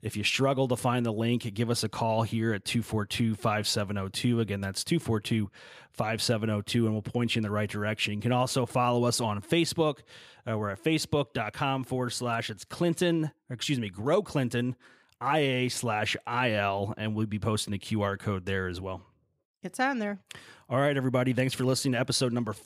If you struggle to find the link, give us a call here at 242 5702. Again, that's 242 5702, and we'll point you in the right direction. You can also follow us on Facebook. Uh, we're at facebook.com forward slash it's Clinton. Excuse me, Grow Clinton IA slash I L, and we'll be posting a QR code there as well. It's on there. All right, everybody. Thanks for listening to episode number